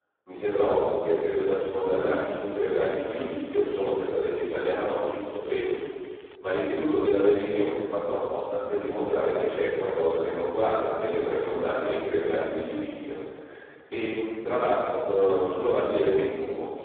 Mi sembra ovvio che essendo stati condannati in tre gradi di giudizio sono per la legge italiana oggi colpevoli. Ma l'Istituto della Revisione è fatto apposta per dimostrare che c'è qualcosa che non quadra nelle tre condanne in tre gradi di giudizio. E tra l'altro sulla base di elementi nuovi.